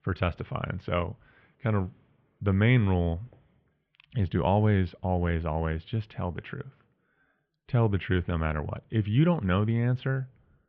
for testifying. So, kind of the main rule is to always, always, always just tell the truth. Tell the truth no matter what. If you don't know the answer,